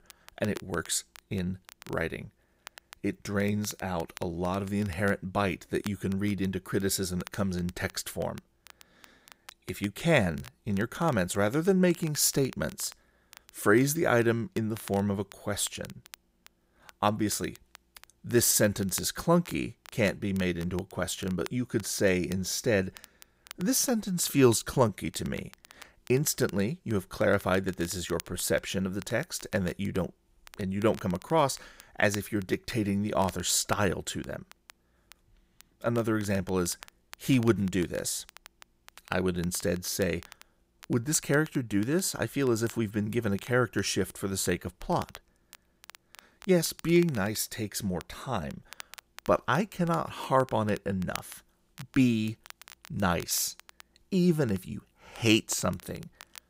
and it works in writing it drains out a lot of the inherent bite that you can read into criticism that comes in text form if you can in your comments rather than making statements phrase the item in the form of a question obviously this sentence is clunky can't be made into a question but you could say instead this sentence feels clunky to me instantly you have clarified that this is your perception of the text and that you don't and you don't come across as if you're dictating the author's style to them. Another example is, he wouldn't do this. I would instead say, would this character do this? I feel as if we've been given a character shift for the sake of plot. Yes, being nice takes more time, but I cannot harp on it enough. Be nice. Even if you hate something,